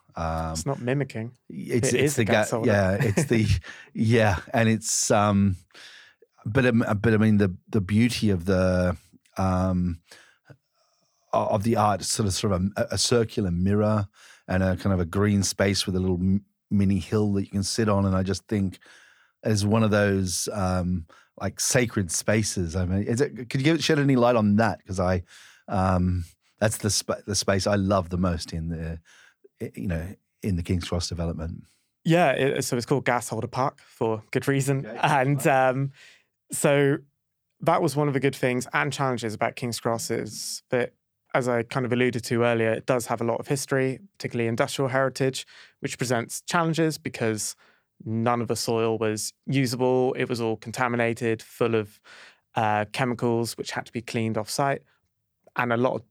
it's not mimicking. It's, it it's is the a ga- gas. Holder. Yeah, it's the yeah, and it's um, but, but I mean the the beauty of the. Um, of the art sort of sort of a, a circular mirror and a kind of a green space with a little mini hill that you can sit on. And I just think as one of those um, like sacred spaces, I mean, is it, could you give, shed any light on that? Cause I um, that's the, sp- the space I love the most in the, you know, in the King's Cross development. Yeah. It, so it's called Gas Holder Park for good reason. Okay, and right. um, so that was one of the good things and challenges about King's Cross is that, but- as I kind of alluded to earlier, it does have a lot of history, particularly industrial heritage, which presents challenges because none of the soil was usable. It was all contaminated, full of uh, chemicals, which had to be cleaned off site, and a lot of